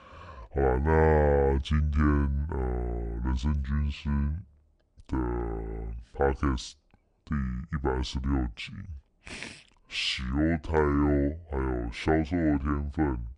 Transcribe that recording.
好了，那今天呃，人生军师的 p o c k e t 第一百二十六集，喜忧泰忧，还有销售的天分